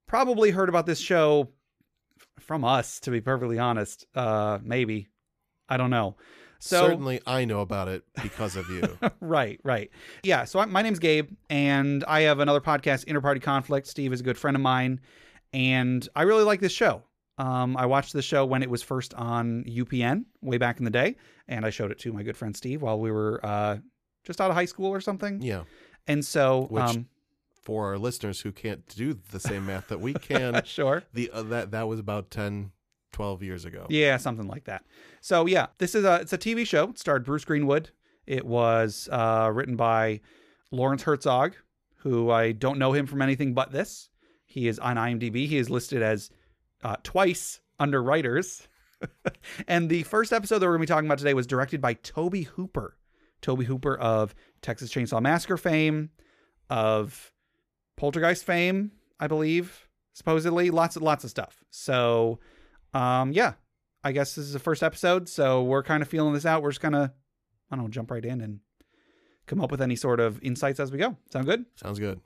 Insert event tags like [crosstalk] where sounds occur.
probably heard about this show from us, to be perfectly honest. Uh, maybe. I don't know. So, Certainly, I know about it because of you. [laughs] right, right, yeah. So I'm, my name's Gabe, and I have another podcast, Interparty Conflict. Steve is a good friend of mine, and I really like this show. Um, I watched the show when it was first on UPN way back in the day, and I showed it to my good friend Steve while we were uh, just out of high school or something. Yeah, and so Which, um, for our listeners who can't do the same math that we can, [laughs] sure, the uh, that that was about ten. Twelve years ago, yeah, something like that. So, yeah, this is a—it's a TV show. It starred Bruce Greenwood. It was uh, written by Lawrence Herzog, who I don't know him from anything but this. He is on IMDb. He is listed as uh, twice under writers. [laughs] and the first episode that we're going to be talking about today was directed by Toby Hooper, Toby Hooper of Texas Chainsaw Massacre fame, of Poltergeist fame, I believe. Supposedly, lots and lots of stuff. So. Um, yeah, I guess this is the first episode, so we're kind of feeling this out. We're just going to, I don't know, jump right in and come up with any sort of insights as we go. Sound good? Sounds good.